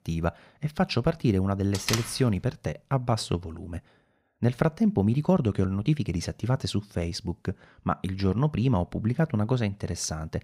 e faccio partire una delle selezioni per te a basso volume. Nel frattempo mi ricordo che ho le notifiche disattivate su Facebook, ma il giorno prima ho pubblicato una cosa interessante